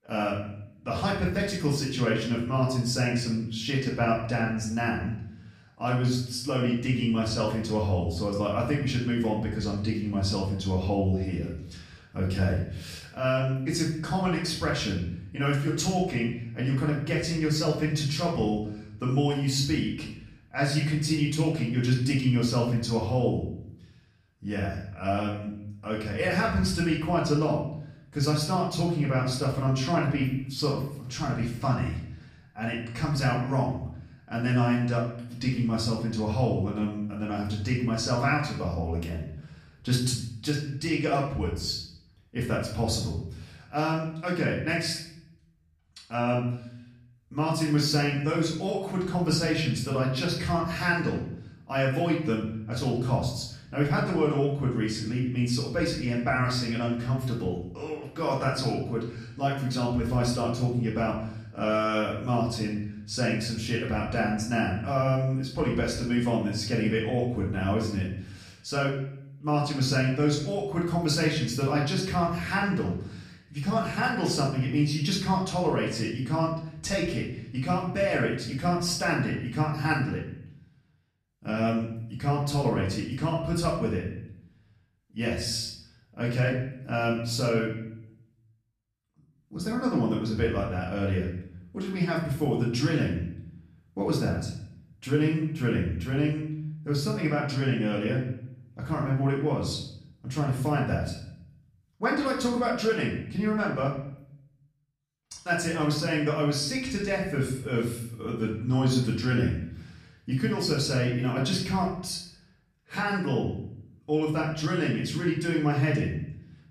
the hypothetical situation of Martin saying some shit about Dan's nan, I was slowly digging myself into a hole. So I was like, I think we should move on because I'm digging myself into a hole here. Okay. Um, it's a common expression. You know, if you're talking and you're kind of getting yourself into trouble the more you speak, as you continue talking, you're just digging yourself into a hole. Yeah. Um, okay. It happens to me quite a lot. Because I start talking about stuff and I'm trying to be sort of I'm trying to be funny, and it comes out wrong, and then I end up digging myself into a hole, and then, and then I have to dig myself out of the hole again, just to just dig upwards, if that's possible. Um, okay, next, um, Martin was saying those awkward conversations that I just can't handle. I avoid them at all costs now we 've had the word awkward recently. It means sort of basically embarrassing and uncomfortable. Oh God, that's awkward, like for example, if I start talking about uh, Martin saying some shit about dan 's nan, um, it 's probably best to move on it 's getting a bit awkward now, isn 't it? So Martin was saying those awkward conversations that I just can't handle if you can't handle something, it means you just can't tolerate it, you can't take it, you can't bear it, you can't stand it, you can't handle it. Um you can't tolerate it. You can't put up with it. Yes. Okay. Um so was there another one that was a bit like that earlier? What did we have before the drilling? What was that? Drilling, drilling, drilling. There was something about drilling earlier. I can't remember what it was. I'm trying to find that. When did I talk about drilling? Can you remember? That's it. I was saying that I was sick to death of of, of the noise of the drilling. You could also say, you know, I just can't handle all of that drilling. It's really doing my head in.